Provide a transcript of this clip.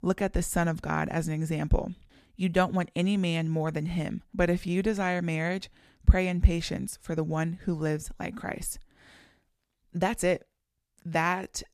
Look at the Son of God as an example. You don't want any man more than him, but if you desire marriage, Pray in patience for the one who lives like Christ. That's it. That